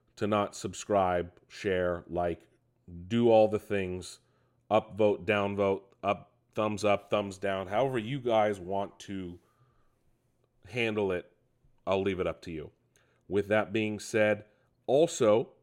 to not subscribe, share, like, do all the things, upvote, downvote, up. Thumbs up, thumbs down, however you guys want to handle it, I'll leave it up to you. With that being said, also